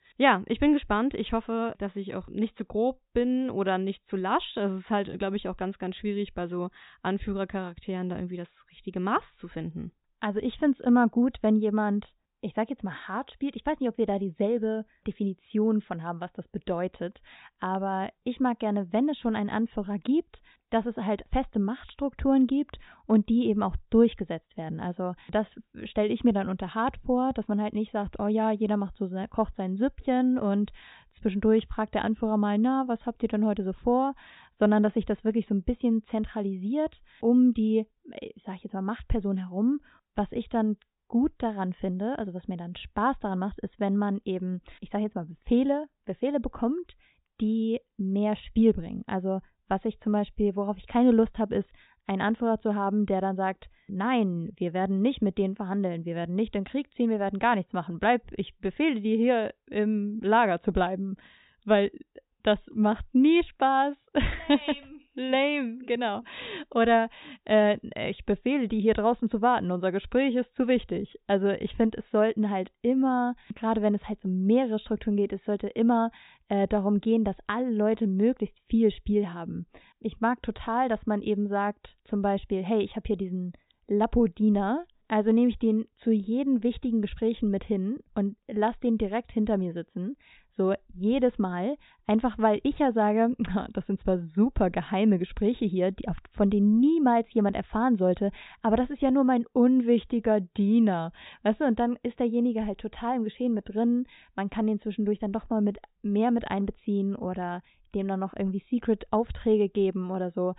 Ja, ich bin gespannt. Ich hoffe, dass ich auch nicht zu grob bin oder nicht zu lasch. Das ist halt, glaube ich, auch ganz, ganz schwierig bei so Anführercharakteren da irgendwie das richtige Maß zu finden. Also, ich finde es immer gut, wenn jemand, ich sage jetzt mal hart spielt. Ich weiß nicht, ob wir da dieselbe Definition von haben, was das bedeutet. Aber ich mag gerne, wenn es schon einen Anführer gibt, dass es halt feste Machtstrukturen gibt und die eben auch durchgesetzt werden. Also das stelle ich mir dann unter hart vor, dass man halt nicht sagt, oh ja, jeder macht so kocht sein Süppchen und zwischendurch fragt der Anführer mal, na, was habt ihr denn heute so vor, sondern dass sich das wirklich so ein bisschen zentralisiert um die, sag ich jetzt mal, Machtperson herum, was ich dann gut daran finde, also was mir dann Spaß daran macht, ist, wenn man eben, ich sage jetzt mal, Befehle, Befehle bekommt, die mehr Spiel bringen. Also was ich zum Beispiel, worauf ich keine Lust habe, ist, einen Anführer zu haben, der dann sagt, nein, wir werden nicht mit denen verhandeln, wir werden nicht in den Krieg ziehen, wir werden gar nichts machen. Bleib, ich befehle dir hier im Lager zu bleiben, weil das macht nie Spaß. Okay. Lame, genau. Oder äh, ich befehle die hier draußen zu warten. Unser Gespräch ist zu wichtig. Also, ich finde, es sollten halt immer, gerade wenn es halt um so mehrere Strukturen geht, es sollte immer äh, darum gehen, dass alle Leute möglichst viel Spiel haben. Ich mag total, dass man eben sagt, zum Beispiel, hey, ich habe hier diesen Lapodiner. Also nehme ich den zu jeden wichtigen Gesprächen mit hin und lasse den direkt hinter mir sitzen. So, jedes Mal. Einfach weil ich ja sage, das sind zwar super geheime Gespräche hier, die, von denen niemals jemand erfahren sollte, aber das ist ja nur mein unwichtiger Diener. Weißt du, und dann ist derjenige halt total im Geschehen mit drin, man kann den zwischendurch dann doch mal mit mehr mit einbeziehen oder. Dem dann noch irgendwie Secret Aufträge geben oder so.